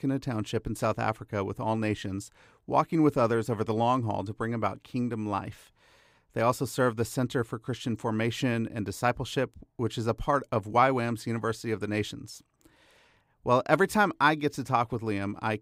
in a township in South Africa with all nations, walking with others over the long haul to bring about kingdom life. They also serve the Center for Christian Formation and Discipleship, which is a part of YWAM's University of the Nations. Well, every time I get to talk with Liam, I